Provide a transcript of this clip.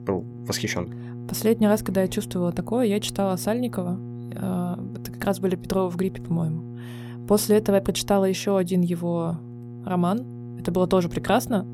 был восхищен. Последний раз, когда я чувствовала такое, я читала Сальникова. Это как раз были «Петровы в гриппе», по-моему. После этого я прочитала еще один его роман. Это было тоже прекрасно.